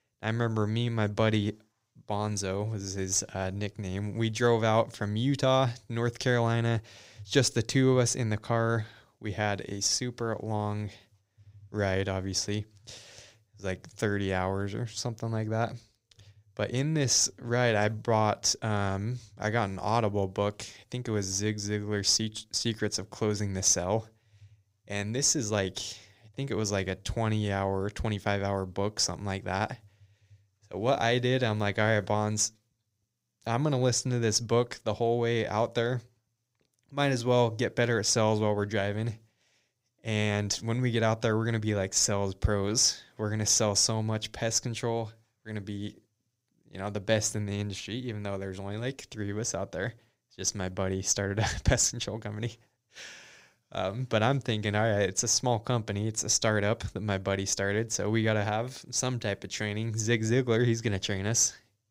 I remember me and my buddy Bonzo was his uh, nickname. We drove out from Utah, North Carolina. Just the two of us in the car. We had a super long ride obviously it's like 30 hours or something like that but in this ride i brought um i got an audible book i think it was zig ziglar secrets of closing the cell and this is like i think it was like a 20 hour 25 hour book something like that so what i did i'm like all right bonds i'm going to listen to this book the whole way out there might as well get better at sales while we're driving and when we get out there, we're gonna be like sales pros. We're gonna sell so much pest control. We're gonna be, you know, the best in the industry. Even though there's only like three of us out there, it's just my buddy started a pest control company. Um, but I'm thinking, all right, it's a small company. It's a startup that my buddy started. So we gotta have some type of training. Zig Ziglar, he's gonna train us,